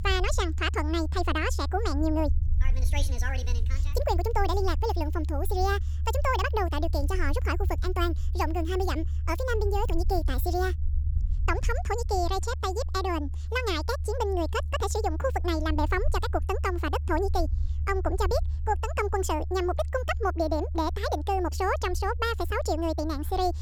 và nói rằng thỏa thuận này thay vào đó sẽ cứu mạng nhiều người. Chính quyền của chúng tôi đã liên lạc với lực lượng phòng thủ Syria và chúng tôi đã bắt đầu tạo điều kiện cho họ rút khỏi khu vực an toàn rộng gần 20 dặm ở phía nam biên giới Thổ Nhĩ Kỳ tại Syria. Tổng thống Thổ Nhĩ Kỳ Recep Tayyip Erdogan lo ngại các chiến binh người kết có thể sử dụng khu vực này làm bệ phóng cho các cuộc tấn công vào đất Thổ Nhĩ Kỳ. Ông cũng cho biết cuộc tấn công quân sự nhằm mục đích cung cấp một địa điểm để tái định cư một số trong số 3,6 triệu người tị nạn Syria